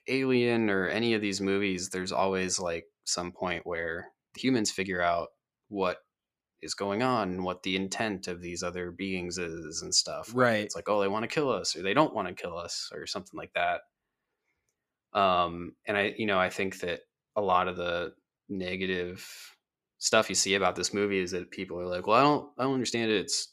alien or any of these movies there's always like some point where the humans figure out what is going on and what the intent of these other beings is and stuff right it's like oh they want to kill us or they don't want to kill us or something like that um, And I, you know, I think that a lot of the negative stuff you see about this movie is that people are like, "Well, I don't, I don't understand it. It's